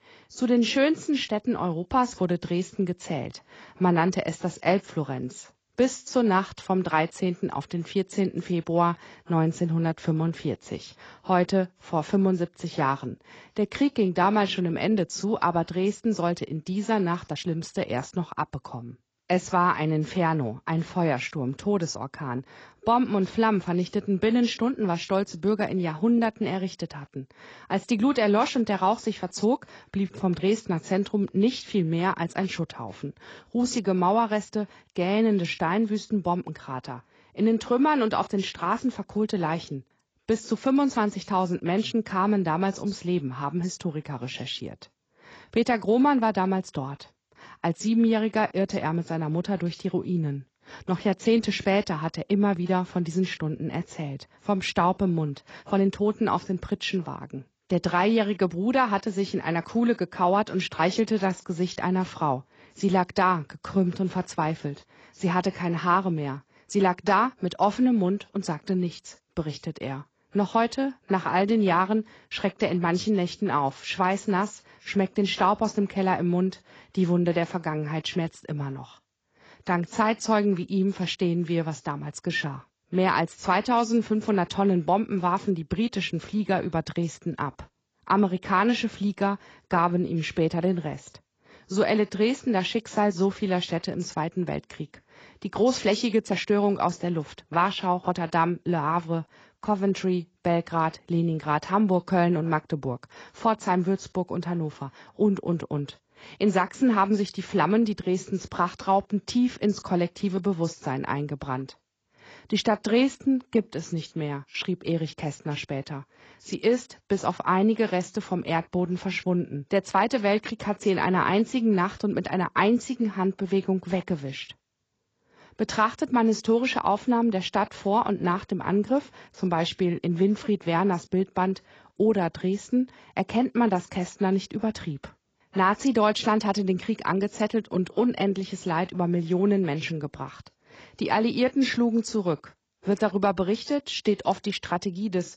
Zu den schönsten Städten Europas wurde Dresden gezählt. Man nannte es das Elbflorenz bis zur Nacht vom 13. auf den 14. Februar 1945. Heute vor 75 Jahren. Der Krieg ging damals schon im Ende zu, aber Dresden sollte in dieser Nacht das Schlimmste erst noch abbekommen. Es war ein Inferno, ein Feuersturm, Todesorkan. Bomben und Flammen vernichteten binnen Stunden was stolze Bürger in Jahrhunderten errichtet hatten. Als die Glut erlosch und der Rauch sich verzog, blieb vom Dresdner Zentrum nicht viel mehr als ein Schutthaufen. Rußige Mauerreste, gähnende Steinwüsten, Bombenkrater, in den Trümmern und auf den Straßen verkohlte Leichen. Bis zu 25.000 Menschen kamen damals ums Leben, haben Historiker recherchiert. Peter Gromann war damals dort. Als Siebenjähriger irrte er mit seiner Mutter durch die Ruinen. Noch Jahrzehnte später hat er immer wieder von diesen Stunden erzählt. Vom Staub im Mund, von den Toten auf den Pritschenwagen. Der dreijährige Bruder hatte sich in einer Kuhle gekauert und streichelte das Gesicht einer Frau. Sie lag da, gekrümmt und verzweifelt. Sie hatte keine Haare mehr. Sie lag da mit offenem Mund und sagte nichts, berichtet er noch heute, nach all den Jahren, schreckt er in manchen Nächten auf, schweißnass, schmeckt den Staub aus dem Keller im Mund, die Wunde der Vergangenheit schmerzt immer noch. Dank Zeitzeugen wie ihm verstehen wir, was damals geschah. Mehr als 2500 Tonnen Bomben warfen die britischen Flieger über Dresden ab. Amerikanische Flieger gaben ihm später den Rest. So erlitt Dresden das Schicksal so vieler Städte im Zweiten Weltkrieg. Die großflächige Zerstörung aus der Luft. Warschau, Rotterdam, Le Havre, Coventry, Belgrad, Leningrad, Hamburg, Köln und Magdeburg, Pforzheim, Würzburg und Hannover und, und, und. In Sachsen haben sich die Flammen, die Dresdens Pracht raubten, tief ins kollektive Bewusstsein eingebrannt. Die Stadt Dresden gibt es nicht mehr, schrieb Erich Kästner später. Sie ist, bis auf einige Reste vom Erdboden, verschwunden. Der Zweite Weltkrieg hat sie in einer einzigen Nacht und mit einer einzigen Handbewegung weggewischt. Betrachtet man historische Aufnahmen der Stadt vor und nach dem Angriff, zum Beispiel in Winfried Werners Bildband Oder Dresden, erkennt man, dass Kästner nicht übertrieb. Nazi Deutschland hatte den Krieg angezettelt und unendliches Leid über Millionen Menschen gebracht. Die Alliierten schlugen zurück. Wird darüber berichtet, steht oft die Strategie des